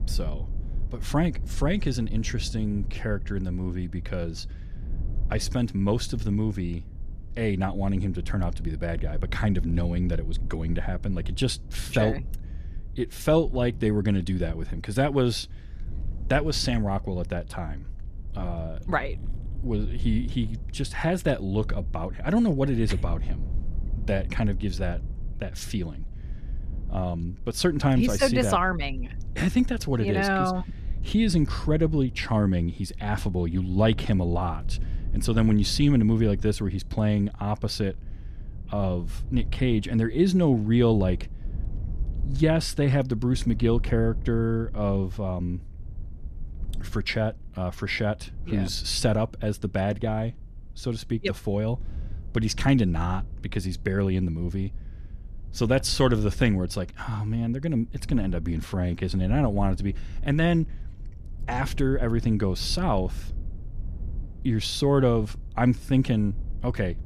so, but Frank Frank is an interesting character in the movie because I spent most of the movie a not wanting him to turn out to be the bad guy, but kind of knowing that it was going to happen. Like it just felt sure. it felt like they were going to do that with him cuz that was that was Sam Rockwell at that time. Uh Right was he he just has that look about him. i don't know what it is about him that kind of gives that that feeling um but certain times I he's so I see disarming that. i think that's what it you know? is he is incredibly charming he's affable you like him a lot and so then when you see him in a movie like this where he's playing opposite of nick cage and there is no real like yes they have the bruce mcgill character of um for Chet, uh, yeah. who's set up as the bad guy, so to speak, yep. the foil, but he's kind of not because he's barely in the movie. So that's sort of the thing where it's like, oh man, they're gonna, it's gonna end up being Frank, isn't it? I don't want it to be. And then after everything goes south, you're sort of, I'm thinking, okay,